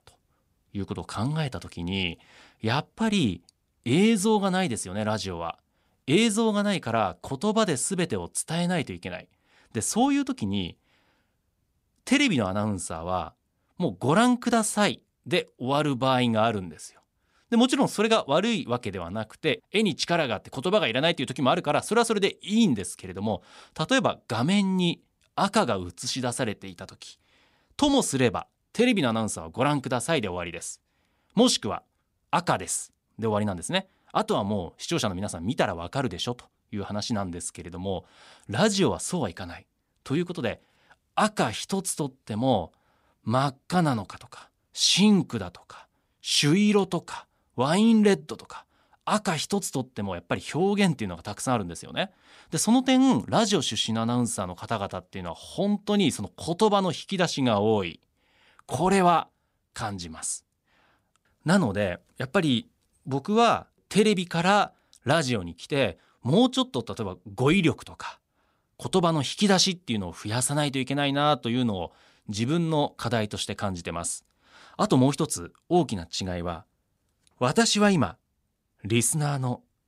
、ということを考えたときに、やっぱり映像がないですよね、ラジオは。映像がないから言葉で全てを伝えないといけない。で、そういう時にテレビのアナウンサーはもうご覧くださいで終わる場合があるんですよ。でもちろんそれが悪いわけではなくて絵に力があって言葉がいらないという時もあるからそれはそれでいいんですけれども例えば画面に赤が映し出されていた時ともすればテレビのアナウンサーはご覧くださいで終わりです。もしくは赤ですで終わりなんですね。あとはもう視聴者の皆さん見たらわかるでしょという話なんですけれども、ラジオはそうはいかない。ということで、赤一つとっても真っ赤なのかとか、シンクだとか、朱色とか、ワインレッドとか、赤一つとってもやっぱり表現っていうのがたくさんあるんですよね。で、その点、ラジオ出身のアナウンサーの方々っていうのは本当にその言葉の引き出しが多い。これは感じます。なので、やっぱり僕は、テレビからラジオに来てもうちょっと例えば語彙力とか言葉の引き出しっていうのを増やさないといけないなというのを自分の課題として感じてます。あともう一つ大きな違いは私は今リスナーの